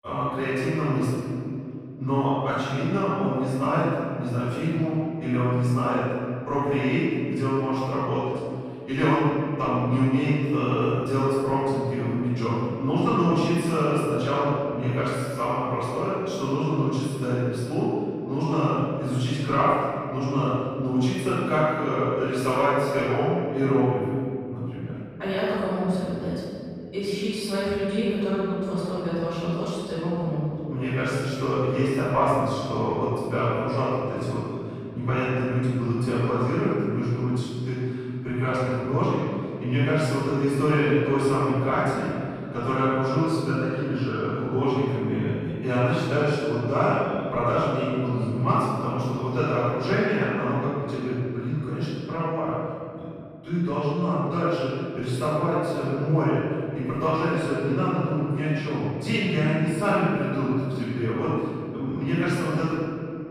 э, креативно мыслит, но, очевидно, он не знает, не знаю, фигму или он не знает про Create, где он может работать. Или он там не умеет э, делать промтинги в миджорни. Нужно научиться сначала, мне кажется, самое простое, что нужно научиться, да, ремеслу, нужно изучить крафт, нужно научиться, как э, рисовать пером иероглифы, например. А я такой могу совет дать ищите своих людей, которые будут в восторге от вашего творчества и вам помогут. Мне кажется, что есть опасность, что вот тебя окружат вот эти вот непонятные люди, будут тебя аплодировать, ты будешь думать, что ты прекрасный художник. И мне кажется, вот эта история той самой Кати, которая окружила себя такими же художниками, и она считает, что вот да, продажами я не буду заниматься, потому что вот это окружение, оно как бы тебе говорит, блин, конечно, ты права, ты должна дальше рисовать море и продолжай рисовать, не надо думать ни о чем. Деньги, они сами придут к тебе. Вот мне кажется, вот это